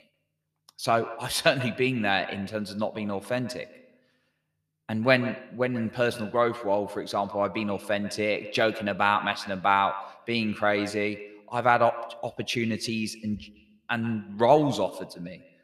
so i've certainly been there in terms of not being authentic and when when in the personal growth world for example i've been authentic joking about messing about being crazy i've had op- opportunities and, and roles offered to me